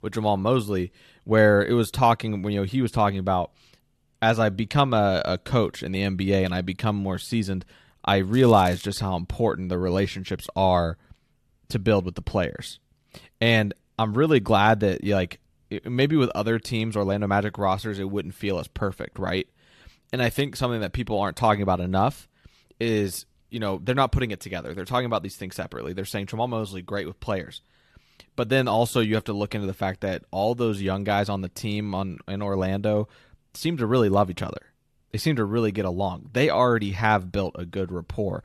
with Jamal Mosley, where it was talking when you know he was talking about. As I become a, a coach in the NBA and I become more seasoned, I realize just how important the relationships are to build with the players, and I'm really glad that you like it, maybe with other teams, Orlando Magic rosters, it wouldn't feel as perfect, right? And I think something that people aren't talking about enough is you know they're not putting it together. They're talking about these things separately. They're saying Jamal Mosley great with players, but then also you have to look into the fact that all those young guys on the team on in Orlando seem to really love each other they seem to really get along they already have built a good rapport